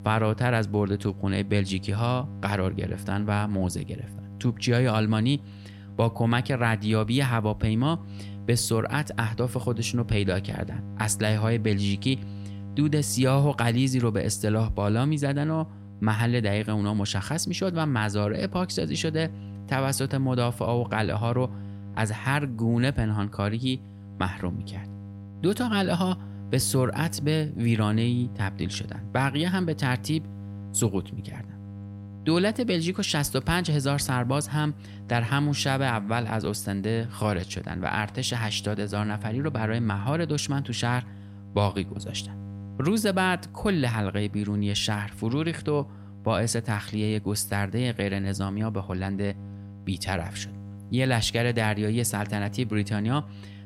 فراتر از برد توپخونه بلژیکی ها قرار گرفتن و موضع گرفتن. توپچی های آلمانی با کمک ردیابی هواپیما به سرعت اهداف خودشون رو پیدا کردند. اسلحه های بلژیکی دود سیاه و قلیزی رو به اصطلاح بالا می زدن و محل دقیق اونا مشخص می شد و مزارع پاکسازی شده توسط مدافعه و قلعه ها رو از هر گونه پنهانکاری محروم میکرد. دو تا قلعه ها به سرعت به ویرانه ای تبدیل شدند. بقیه هم به ترتیب سقوط میکردند. دولت بلژیک و 65 هزار سرباز هم در همون شب اول از استنده خارج شدند و ارتش 80 هزار نفری رو برای مهار دشمن تو شهر باقی گذاشتند. روز بعد کل حلقه بیرونی شهر فرو ریخت و باعث تخلیه گسترده غیر نظامی ها به هلند بیطرف شد. یه لشکر دریایی سلطنتی بریتانیا